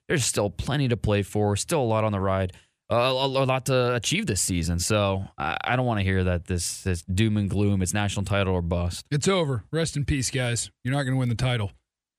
there's still plenty to play for. Still a lot on the ride. Uh, a lot to achieve this season. So I don't want to hear that this this doom and gloom. It's national title or bust. It's over. Rest in peace, guys. You're not going to win the title.